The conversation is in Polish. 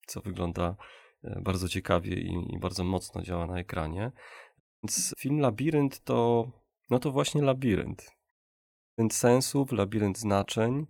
co wygląda bardzo ciekawie i, i bardzo mocno działa na ekranie. Więc film Labirynt to no to właśnie labirynt. Labirynt sensów, labirynt znaczeń,